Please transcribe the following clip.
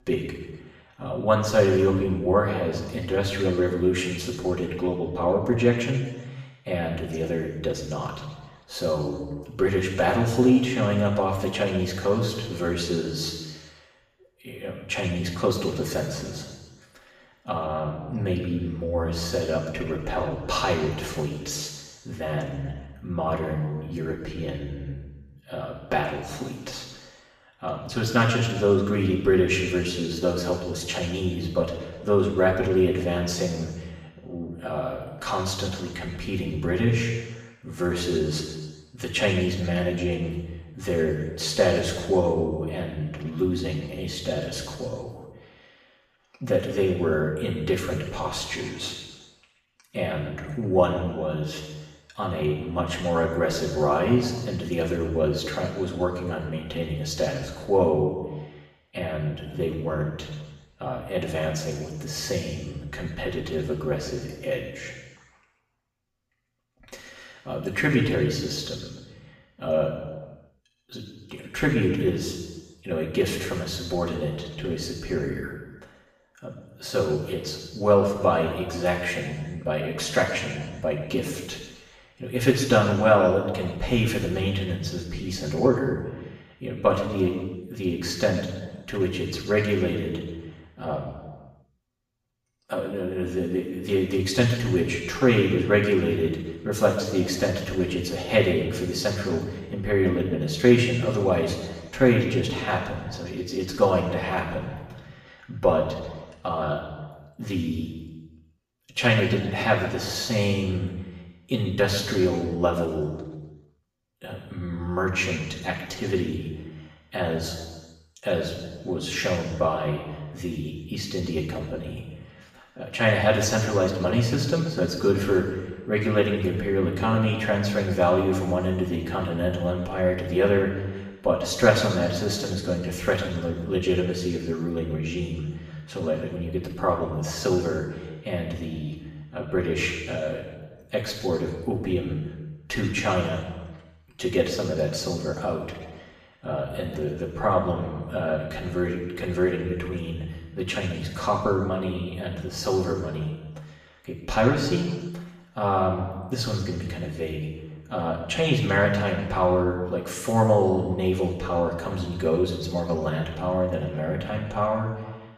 big. Uh, one side of the Opium War has industrial revolution supported global power projection. And the other does not. So, British battle fleet showing up off the Chinese coast versus you know, Chinese coastal defenses uh, may be more set up to repel pirate fleets than modern European uh, battle fleets. Um, so, it's not just those greedy British versus those helpless Chinese, but those rapidly advancing. Uh, constantly competing British versus the Chinese managing their status quo and losing a status quo. That they were in different postures, and one was on a much more aggressive rise, and the other was try- was working on maintaining a status quo, and they weren't. Uh, advancing with the same competitive, aggressive edge. Uh, the tributary system, uh, you know, tribute is, you know, a gift from a subordinate to a superior. Uh, so it's wealth by exaction, by extraction, by gift. You know, if it's done well, it can pay for the maintenance of peace and order. You know, but the the extent to which it's regulated um uh, the, the the the extent to which trade is regulated reflects the extent to which it's a headache for the central imperial administration otherwise trade just happens I mean, it's it's going to happen but uh, the china didn't have the same industrial level uh, merchant activity as as was shown by the East India Company. Uh, China had a centralized money system, so it's good for regulating the imperial economy, transferring value from one end of the continental empire to the other, but stress on that system is going to threaten the le- legitimacy of the ruling regime. So, lately, when you get the problem with silver and the uh, British uh, export of opium to China to get some of that silver out. Uh, and the the problem uh, converting converting between the Chinese copper money and the silver money. Okay, piracy. Um, this one's going to be kind of vague. Uh, Chinese maritime power, like formal naval power, comes and goes. It's more of a land power than a maritime power